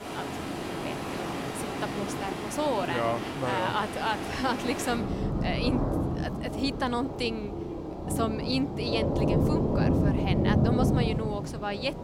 att vet du, sätta plåster på såren. Ja, äh, att, att, att, liksom, äh, att, att, att hitta någonting som inte egentligen funkar för henne. Att då måste man ju nog också vara